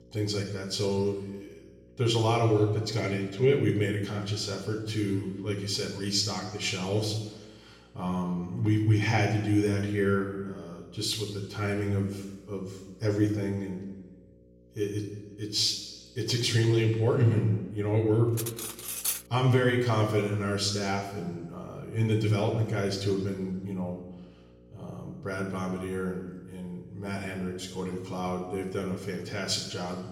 things like that. So there's a lot of work that's gone into it. We've made a conscious effort to, like you said, restock the shelves. Um, we we had to do that here uh, just with the timing of, of everything, and it, it it's it's extremely important. Mm-hmm. And you know we're I'm very confident in our staff and uh, in the development guys to have been you know. Um, Brad Bombardier and, and Matt Hendricks, Cody McLeod, they've done a fantastic job